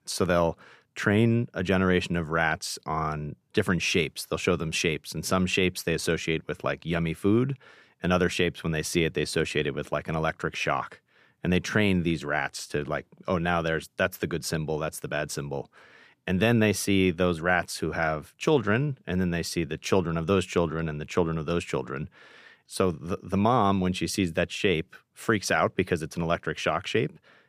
so they'll train a generation of rats on different shapes. They'll show them shapes, and some shapes they associate with like yummy food, and other shapes when they see it they associate it with like an electric shock and they train these rats to like oh now there's that's the good symbol that's the bad symbol and then they see those rats who have children and then they see the children of those children and the children of those children so the, the mom when she sees that shape freaks out because it's an electric shock shape